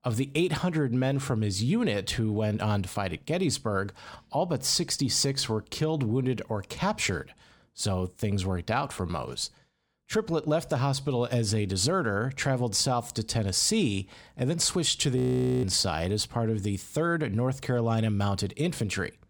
Of the 800 men from his unit who went on to fight at Gettysburg, all but 66 were killed, wounded, or captured. So things worked out for Mose. Triplet left the hospital as a deserter, traveled south to Tennessee, and then switched to the Union side as part of the Third North Carolina Mounted Infantry.